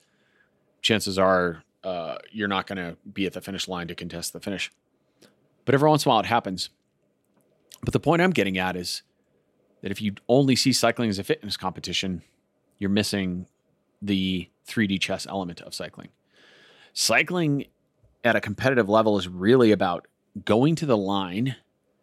chances are uh, you're not going to be at the finish line to contest the finish. but every once in a while it happens. but the point i'm getting at is that if you only see cycling as a fitness competition, you're missing the 3d chess element of cycling. cycling, at a competitive level is really about going to the line